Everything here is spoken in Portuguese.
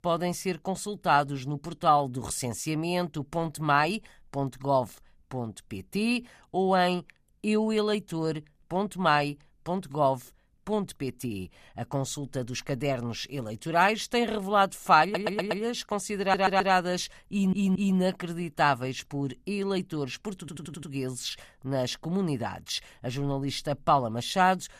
podem ser consultados no portal do recenseamento.mai.gov.pt ou em. Eueleitor.mai.gov.pt A consulta dos cadernos eleitorais tem revelado falhas consideradas inacreditáveis por eleitores portugueses nas comunidades. A jornalista Paula Machado.